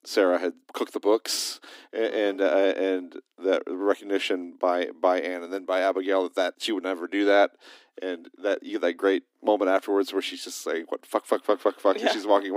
Sarah had cooked the books, and mm-hmm. and, uh, and that recognition by, by Anne and then by Abigail that that she would never do that, and that you know, that great moment afterwards where she's just like what fuck fuck fuck fuck fuck, yeah. and she's walking